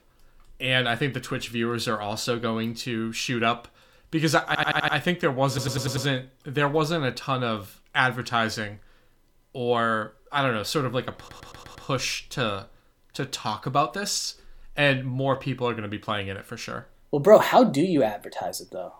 And I think the Twitch viewers are also going to shoot up, because I think there wasn't there wasn't a ton of advertising, or I don't know, sort of like a push to to talk about this. And more people are going to be playing in it for sure. Well, bro, how do you advertise it though?